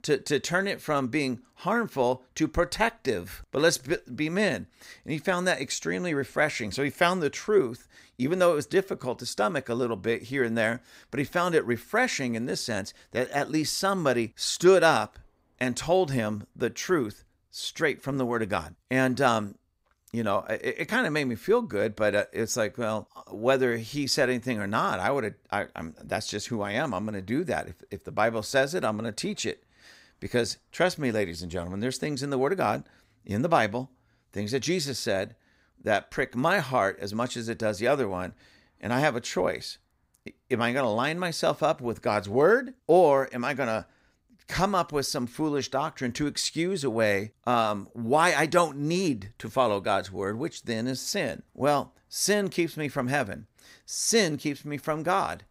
To, to turn it from being harmful to protective but let's be men and he found that extremely refreshing so he found the truth even though it was difficult to stomach a little bit here and there but he found it refreshing in this sense that at least somebody stood up and told him the truth straight from the word of god and um you know it, it kind of made me feel good but it's like well whether he said anything or not i would I, i'm that's just who i am i'm going to do that if, if the bible says it i'm going to teach it because, trust me, ladies and gentlemen, there's things in the Word of God, in the Bible, things that Jesus said that prick my heart as much as it does the other one. And I have a choice. Am I gonna line myself up with God's Word or am I gonna come up with some foolish doctrine to excuse away um, why I don't need to follow God's Word, which then is sin? Well, sin keeps me from heaven, sin keeps me from God,